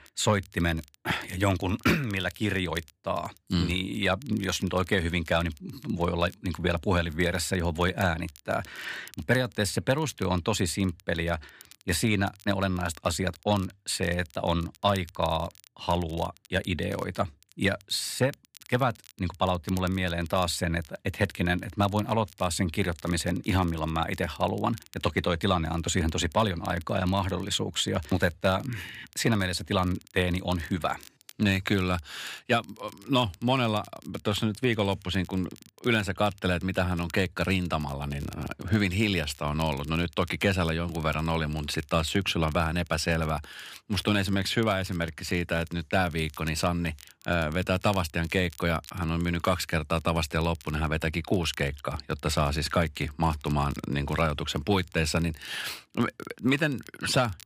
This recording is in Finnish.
soittimen ja jonkun millä kirjoittaa. Mm. Niin, ja Jos nyt oikein hyvin käy, niin voi olla niin vielä puhelin vieressä, johon voi äänittää. Mutta periaatteessa se perustyö on tosi simppeliä. Ja siinä ne olennaiset asiat on se, että on aikaa halua ja ideoita. Ja se kevät niin palautti mulle mieleen taas sen, että, että hetkinen, että mä voin aloittaa sen kirjoittamisen ihan milloin mä itse haluan. Ja toki toi tilanne antoi siihen tosi paljon aikaa ja mahdollisuuksia, mutta että siinä mielessä tilanteeni on hyvä. Niin kyllä. Ja no, monella, tuossa nyt viikonloppuisin, kun yleensä kattelee, että mitä hän on keikka rintamalla, niin hyvin hiljasta on ollut. No nyt toki kesällä jonkun verran oli, mutta sitten taas syksyllä on vähän epäselvää. Musta on esimerkiksi hyvä esimerkki siitä, että nyt tämä viikko, niin Sanni ää, vetää tavastian keikkoja. Hän on myynyt kaksi kertaa Tavastian loppuun, niin hän vetääkin kuusi keikkaa, jotta saa siis kaikki mahtumaan niin kuin rajoituksen puitteissa. Niin, miten sä